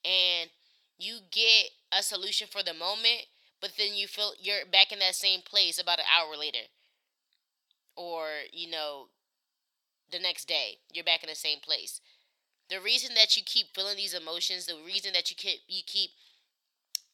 and you get a solution for the moment but then you feel you're back in that same place about an hour later or you know the next day you're back in the same place the reason that you keep feeling these emotions the reason that you keep you keep